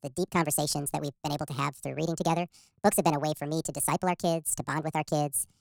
the deep conversations that we've been able to have through reading together. Books have been a way for me to disciple our kids, to bond with our kids,